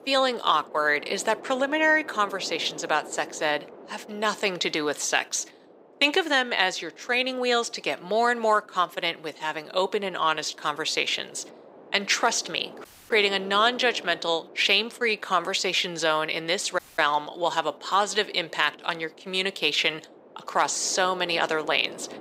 awkward is that preliminary conversations about sex ed have nothing to do with sex. Think of them as your training wheels to get more and more confident with having open and honest conversations. And trust me, creating a non judgmental, shame free conversation zone in this realm will have a positive impact on your communication across so many other lanes.